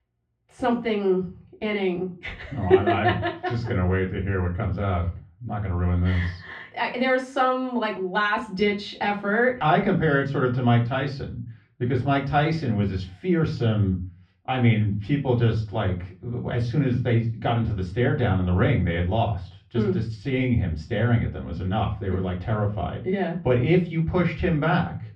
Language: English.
something. Inning. oh, I'm, I'm just going to wait to hear what comes out. I'm not going to ruin this. There's some like last ditch effort. I compare it sort of to Mike Tyson because Mike Tyson was this fearsome. I mean, people just like, as soon as they got into the stare down in the ring, they had lost. Just, mm. just seeing him staring at them was enough. They were like terrified. Yeah. But if you pushed him back,